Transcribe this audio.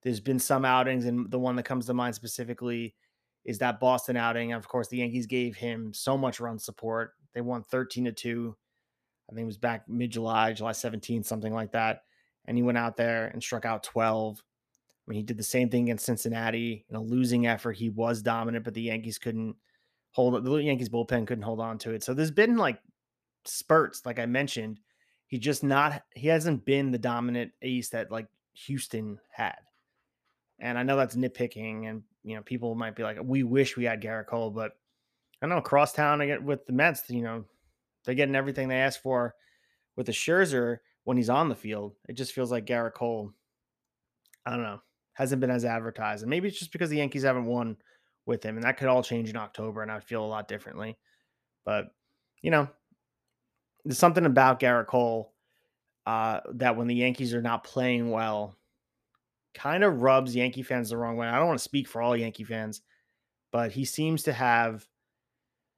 There's been some outings and the one that comes to mind specifically is that Boston outing. Of course, the Yankees gave him so much run support. They won 13 to two. I think it was back mid July, July 17th, something like that. And he went out there and struck out twelve. I mean, he did the same thing against Cincinnati in a losing effort. He was dominant, but the Yankees couldn't hold it. the Yankees bullpen couldn't hold on to it. So there's been like spurts, like I mentioned. He just not he hasn't been the dominant ace that like Houston had. And I know that's nitpicking. And you know, people might be like, We wish we had Garrett Cole, but I don't know, across town, I get with the Mets, you know. They're getting everything they asked for with the Scherzer when he's on the field. It just feels like Garrett Cole, I don't know, hasn't been as advertised. And maybe it's just because the Yankees haven't won with him. And that could all change in October, and I would feel a lot differently. But, you know, there's something about Garrett Cole uh, that when the Yankees are not playing well, kind of rubs Yankee fans the wrong way. I don't want to speak for all Yankee fans, but he seems to have...